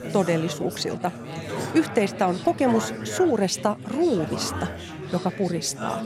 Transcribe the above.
todellisuuksilta. Yhteistä on kokemus suuresta ruuvista, joka puristaa